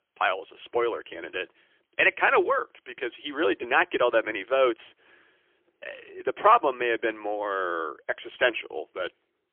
Pyle is a spoiler candidate. And it kinda worked because he really did not get all that many votes. The problem may have been more existential